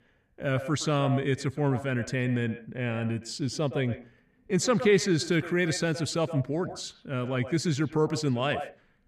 uh, for some it's a form of entertainment and it's, it's something in some cases to create a sense of self importance. Uh, like this is your purpose in life.